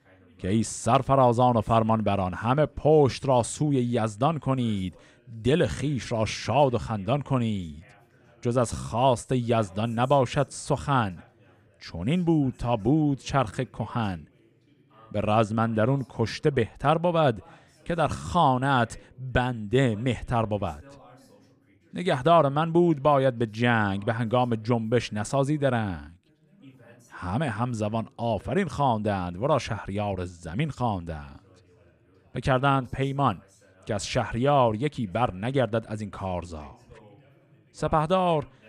که ای سرفرازان و فرمان بران همه پشت را سوی یزدان کنید دل خیش را شاد و خندان کنید جز از خاست یزدان نباشد سخن چون این بود تا بود چرخ کهن به رزمندرون کشته بهتر بود که در خانت بنده مهتر بود نگهدار من بود باید به جنگ به هنگام جنبش نسازی درنگ همه همزوان آفرین خواندند و را شهریار زمین خواندند بکردند پیمان که از شهریار یکی بر نگردد از این کارزار سپهدار